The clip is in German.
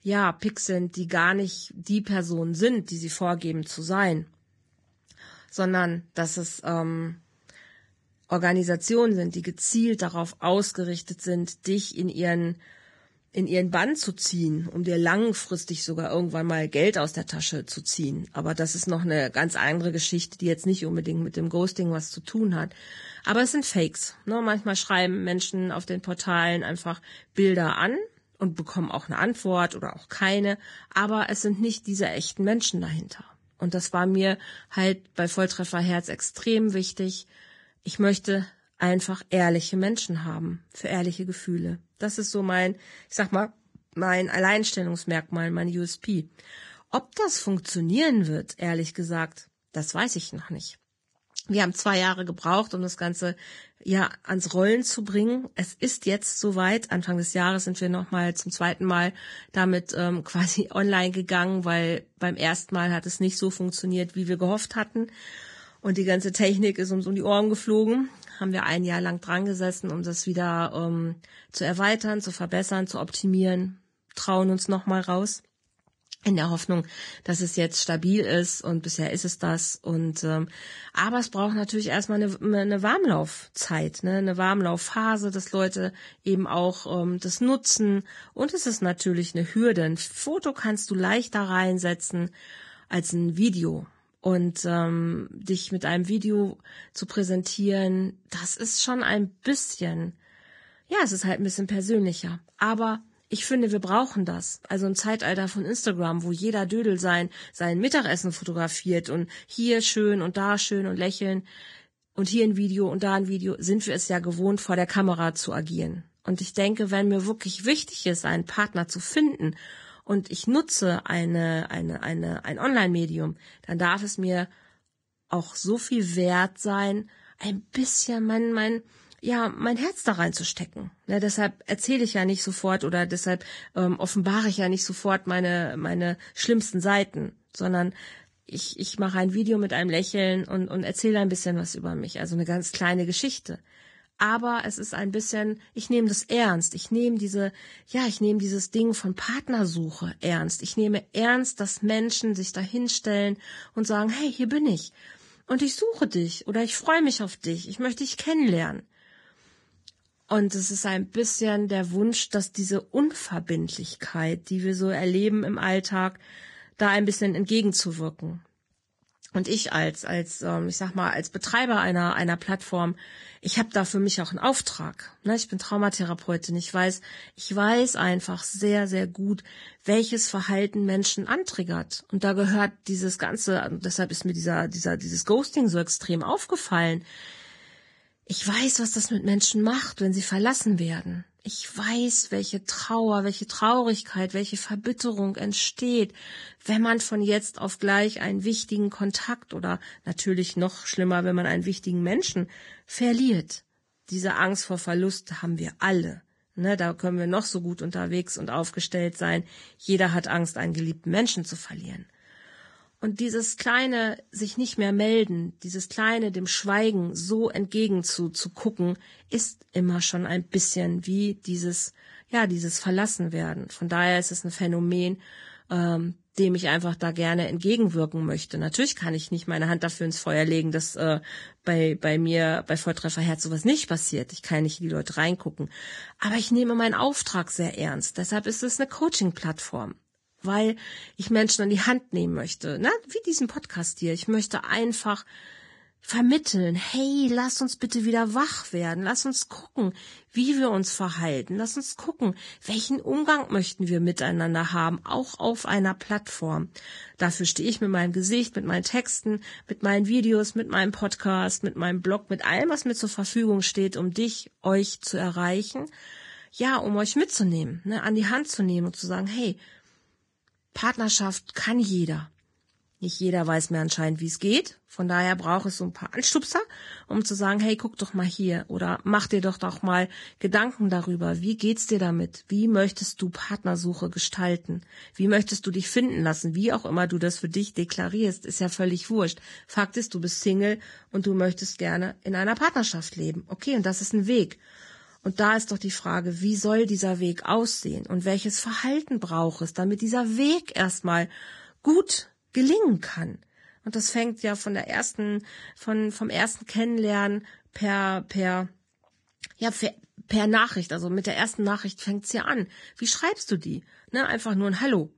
ja pixeln die gar nicht die personen sind die sie vorgeben zu sein sondern dass es ähm, organisationen sind die gezielt darauf ausgerichtet sind dich in ihren in ihren Bann zu ziehen, um dir langfristig sogar irgendwann mal Geld aus der Tasche zu ziehen. Aber das ist noch eine ganz andere Geschichte, die jetzt nicht unbedingt mit dem Ghosting was zu tun hat. Aber es sind Fakes. Ne? Manchmal schreiben Menschen auf den Portalen einfach Bilder an und bekommen auch eine Antwort oder auch keine. Aber es sind nicht diese echten Menschen dahinter. Und das war mir halt bei Volltreffer Herz extrem wichtig. Ich möchte einfach ehrliche Menschen haben für ehrliche Gefühle. Das ist so mein, ich sag mal mein Alleinstellungsmerkmal, mein U.S.P. Ob das funktionieren wird, ehrlich gesagt, das weiß ich noch nicht. Wir haben zwei Jahre gebraucht, um das Ganze ja ans Rollen zu bringen. Es ist jetzt soweit. Anfang des Jahres sind wir noch mal zum zweiten Mal damit ähm, quasi online gegangen, weil beim ersten Mal hat es nicht so funktioniert, wie wir gehofft hatten und die ganze Technik ist uns um die Ohren geflogen. Haben wir ein Jahr lang dran gesessen, um das wieder ähm, zu erweitern, zu verbessern, zu optimieren. Trauen uns nochmal raus. In der Hoffnung, dass es jetzt stabil ist und bisher ist es das. Und ähm, aber es braucht natürlich erstmal eine, eine Warmlaufzeit, ne? eine Warmlaufphase, dass Leute eben auch ähm, das nutzen. Und es ist natürlich eine Hürde. Ein Foto kannst du leichter reinsetzen als ein Video und ähm, dich mit einem Video zu präsentieren, das ist schon ein bisschen, ja, es ist halt ein bisschen persönlicher. Aber ich finde, wir brauchen das. Also im Zeitalter von Instagram, wo jeder Dödel sein sein Mittagessen fotografiert und hier schön und da schön und lächeln und hier ein Video und da ein Video, sind wir es ja gewohnt, vor der Kamera zu agieren. Und ich denke, wenn mir wirklich wichtig ist, einen Partner zu finden, und ich nutze eine, eine, eine, ein Online Medium, dann darf es mir auch so viel wert sein, ein bisschen mein mein ja, mein Herz da reinzustecken, ne, Deshalb erzähle ich ja nicht sofort oder deshalb ähm, offenbare ich ja nicht sofort meine meine schlimmsten Seiten, sondern ich, ich mache ein Video mit einem Lächeln und und erzähle ein bisschen was über mich, also eine ganz kleine Geschichte aber es ist ein bisschen ich nehme das ernst ich nehme diese ja ich nehme dieses Ding von Partnersuche ernst ich nehme ernst dass menschen sich da hinstellen und sagen hey hier bin ich und ich suche dich oder ich freue mich auf dich ich möchte dich kennenlernen und es ist ein bisschen der wunsch dass diese unverbindlichkeit die wir so erleben im alltag da ein bisschen entgegenzuwirken und ich als als ich sag mal als Betreiber einer einer Plattform ich habe da für mich auch einen Auftrag ich bin Traumatherapeutin ich weiß ich weiß einfach sehr sehr gut welches Verhalten Menschen antriggert und da gehört dieses ganze und deshalb ist mir dieser dieser dieses Ghosting so extrem aufgefallen ich weiß, was das mit Menschen macht, wenn sie verlassen werden. Ich weiß, welche Trauer, welche Traurigkeit, welche Verbitterung entsteht, wenn man von jetzt auf gleich einen wichtigen Kontakt oder natürlich noch schlimmer, wenn man einen wichtigen Menschen verliert. Diese Angst vor Verlust haben wir alle. Ne, da können wir noch so gut unterwegs und aufgestellt sein. Jeder hat Angst, einen geliebten Menschen zu verlieren. Und dieses Kleine sich nicht mehr melden, dieses Kleine dem Schweigen, so entgegenzugucken, zu ist immer schon ein bisschen wie dieses, ja, dieses Verlassenwerden. Von daher ist es ein Phänomen, ähm, dem ich einfach da gerne entgegenwirken möchte. Natürlich kann ich nicht meine Hand dafür ins Feuer legen, dass äh, bei, bei mir bei Volltreffer Herz sowas nicht passiert. Ich kann nicht in die Leute reingucken. Aber ich nehme meinen Auftrag sehr ernst. Deshalb ist es eine Coaching-Plattform weil ich Menschen an die Hand nehmen möchte. Ne? Wie diesen Podcast hier. Ich möchte einfach vermitteln, hey, lass uns bitte wieder wach werden. Lass uns gucken, wie wir uns verhalten. Lass uns gucken, welchen Umgang möchten wir miteinander haben, auch auf einer Plattform. Dafür stehe ich mit meinem Gesicht, mit meinen Texten, mit meinen Videos, mit meinem Podcast, mit meinem Blog, mit allem, was mir zur Verfügung steht, um dich, euch zu erreichen. Ja, um euch mitzunehmen, ne? an die Hand zu nehmen und zu sagen, hey, Partnerschaft kann jeder. Nicht jeder weiß mehr anscheinend, wie es geht. Von daher braucht es so ein paar Anstupser, um zu sagen, hey, guck doch mal hier oder mach dir doch doch mal Gedanken darüber, wie geht's dir damit? Wie möchtest du Partnersuche gestalten? Wie möchtest du dich finden lassen? Wie auch immer du das für dich deklarierst, ist ja völlig wurscht. Fakt ist, du bist Single und du möchtest gerne in einer Partnerschaft leben. Okay, und das ist ein Weg. Und da ist doch die Frage, wie soll dieser Weg aussehen? Und welches Verhalten braucht es, damit dieser Weg erstmal gut gelingen kann? Und das fängt ja von der ersten, von, vom ersten Kennenlernen per, per, ja, per Nachricht. Also mit der ersten Nachricht fängt's ja an. Wie schreibst du die? Ne, einfach nur ein Hallo.